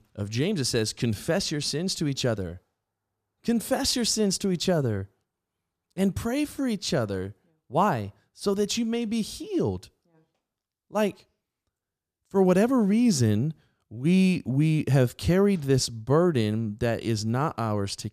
of James, it says, "Confess your sins to each other, confess your sins to each other, and pray for each other. Yeah. Why? So that you may be healed. Yeah. Like for whatever reason." We we have carried this burden that is not ours to